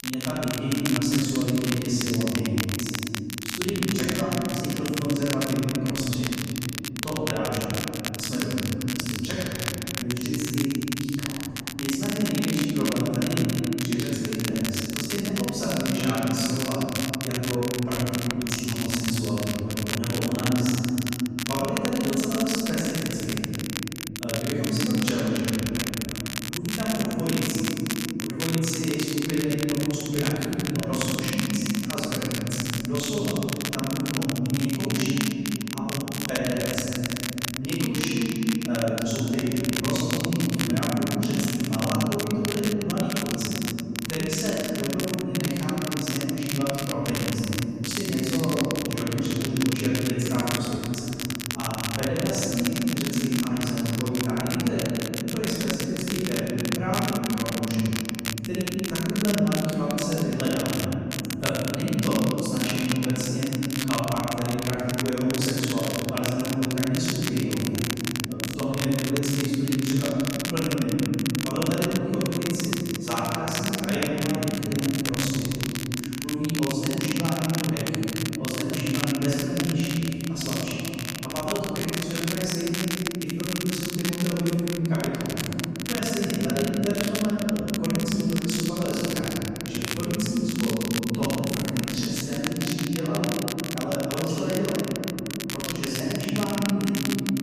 etapě dějin na sexualitě děsilo nejvíc. Studijní překlad vznikl v konzervativním prostředí to odráží. A jsme doma. Prostě překlad je vždycky výklad. Nicméně největší problém tady je, že řecký text prostě neobsahuje žádný slova jako praktikující homosexualitu nebo, nebo onanisty. Pavel je tady docela dost specifický. Kdybychom si to přeložili, tak mluví tam o dvojici. O dvojici skupiny, o dvou skupinách lidí, o rozkošnících a zvrhlících. Doslova tam mluví o měkouších a o pederastech. Měkouši, to jsou ty jako rozvolněných mravů, řecky malakoj, to byly mladí kluci, který se dobrovolně nechávali zneužívat pro peníze. Prostě něco, když hodně přemouřím oči, jako dětská prostituce. A, a pederasti, řecky arzenokojtají, to je úplně specifický termín právě pro muže, který takovýhle mladý chlapce vyhledávají. Není to označení obecně chlapa, který praktikuje homosexualitu. Arzeno Kojtaj nejsou gejové. V tom je biblický studijní překlad úplně mimo. Pavel tady mluví o dvojici zákazník a jeho mladý klient prostitut. Mluví o zneužívání druhých, o zneužívání bezbranějších a slabších. A Pavel to kritizuje úplně stejně i v prvním listu Timoteovi v první kapitole. Úplně stejně. Tady, tady, v tomhle korinským dopisu Pavel říká, že v korinském sboru Tohle fakty křesťani dřív dělali, ale, ale už to nedělají. Protože zneužívání lidí